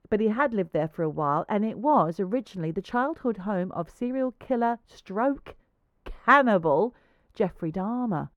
But he had lived there for a while, and it was originally the childhood home of serial killer, stroke cannibal, Jeffrey Dahmer.